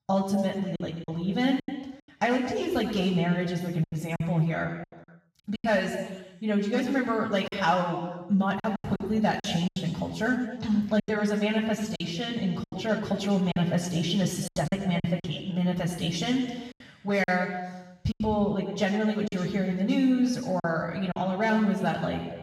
ultimately like believe in. I like to use like gay marriage as like an example here, because you know, do you guys remember like how much, how quickly that changed in culture? like there was a manifestation in culture, a cultural manifestation, a systemic manif- manifestation, where. People like generally what you were hearing in the news or you know, all around was that, like,